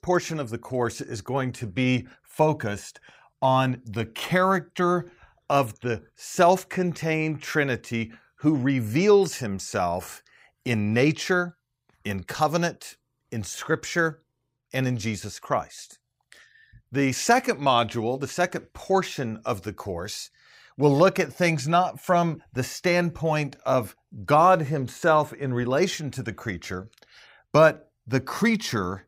portion of the course is going to be focused on the character of the self-contained Trinity who reveals himself in nature, in covenant, in scripture, and in Jesus Christ. The second module, the second portion of the course, We'll look at things not from the standpoint of God Himself in relation to the creature, but the creature